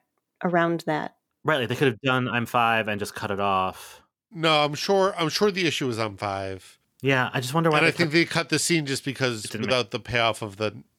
around that. Rightly, like they could have done I'm five and just cut it off. No, I'm sure. I'm sure the issue is I'm five yeah i just wonder why and i cut- think they cut the scene just because without make- the payoff of the